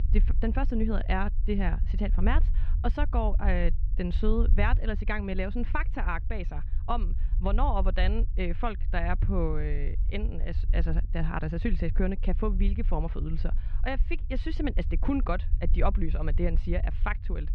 den første nyhed er det her citat fra Mertz, og så går øh, den søde vært ellers i gang med at lave sådan en faktaark bag sig om, hvornår og hvordan øh, folk, der er på øh, enten, altså der har deres asylsagskønne, altså, kan få hvilke former for ydelser. Og jeg, fik, jeg synes simpelthen, at altså, det er kun godt, at de oplyser om, at det han siger er faktuelt